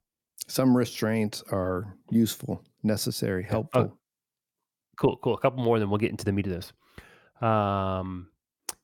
some restraints are useful necessary helpful oh, cool cool a couple more then we'll get into the meat of this um